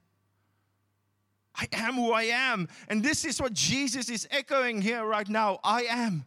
I am who I am. And this is what Jesus is echoing here right now. I am.